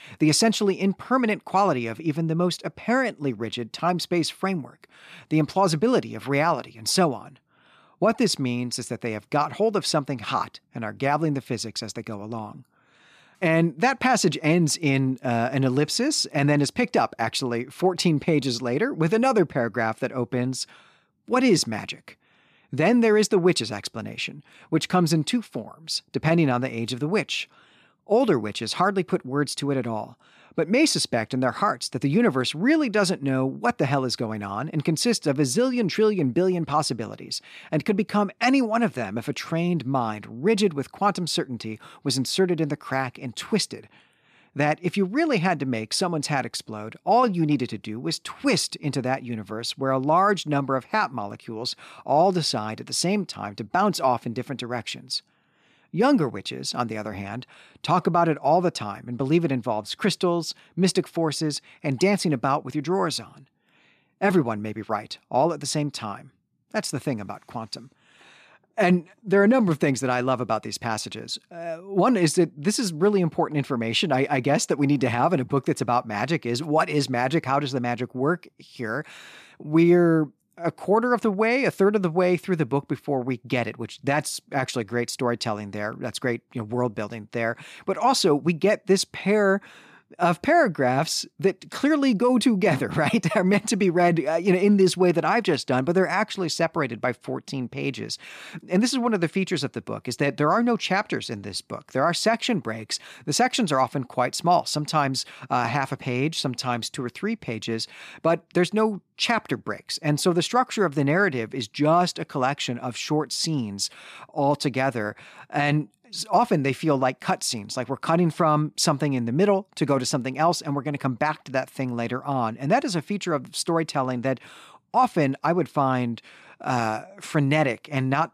the essentially impermanent quality of even the most apparently rigid time-space framework, the implausibility of reality, and so on. what this means is that they have got hold of something hot and are gabbling the physics as they go along. and that passage ends in uh, an ellipsis and then is picked up, actually, 14 pages later, with another paragraph that opens, what is magic? Then there is the witch's explanation, which comes in two forms, depending on the age of the witch. Older witches hardly put words to it at all, but may suspect in their hearts that the universe really doesn't know what the hell is going on and consists of a zillion, trillion, billion possibilities, and could become any one of them if a trained mind, rigid with quantum certainty, was inserted in the crack and twisted. That if you really had to make someone's hat explode, all you needed to do was twist into that universe where a large number of hat molecules all decide at the same time to bounce off in different directions. Younger witches, on the other hand, talk about it all the time and believe it involves crystals, mystic forces, and dancing about with your drawers on. Everyone may be right, all at the same time. That's the thing about quantum and there are a number of things that i love about these passages uh, one is that this is really important information I, I guess that we need to have in a book that's about magic is what is magic how does the magic work here we're a quarter of the way a third of the way through the book before we get it which that's actually great storytelling there that's great you know, world building there but also we get this pair of paragraphs that clearly go together, right? are meant to be read, uh, you know, in this way that I've just done, but they're actually separated by fourteen pages. And this is one of the features of the book: is that there are no chapters in this book. There are section breaks. The sections are often quite small, sometimes uh, half a page, sometimes two or three pages, but there's no chapter breaks. And so the structure of the narrative is just a collection of short scenes all together. And. Often they feel like cutscenes, like we're cutting from something in the middle to go to something else, and we're going to come back to that thing later on. And that is a feature of storytelling that often I would find uh, frenetic and not